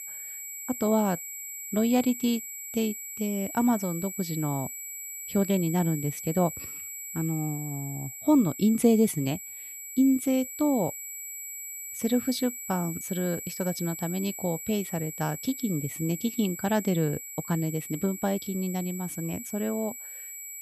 。あとは、ロイヤリティって言って、アマゾン独自の表現になるんですけど、あのー、本の印税ですね。印税とセルフ出版する人たちのために、こう、ペイされた基金ですね。基金から出るお金ですね。分配金になりますね。それを